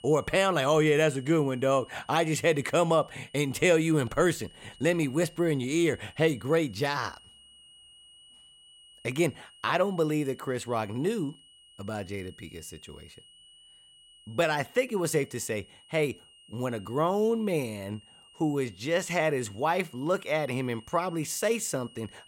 or a pound? Like, oh, yeah, that's a good one, dog. I just had to come up and tell you in person. Let me whisper in your ear hey, great job. Again, I don't believe that Chris Rock knew about Jada Pika's situation. But I think it was safe to say hey, when a grown man who has just had his wife look at him and probably say something